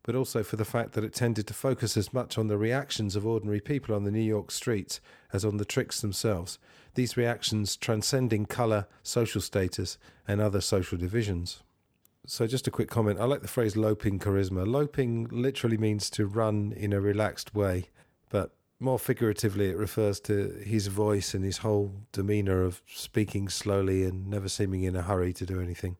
but also for the fact that it tended to focus as much on the reactions of ordinary people on the New York streets as on the tricks themselves, these reactions transcending colour, social status, and other social divisions. So, just a quick comment. I like the phrase loping charisma. Loping literally means to run in a relaxed way, but more figuratively, it refers to his voice and his whole demeanor of speaking slowly and never seeming in a hurry to do anything.